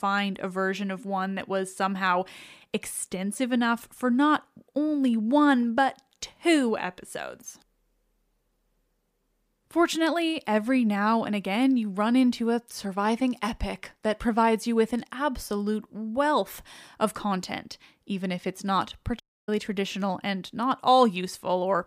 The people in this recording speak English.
a version of one that was somehow extensive enough for not only one, but two episodes. Fortunately, every now and again, you run into a surviving epic that provides you with an absolute wealth of content. Even if it's not particularly traditional and not all useful, or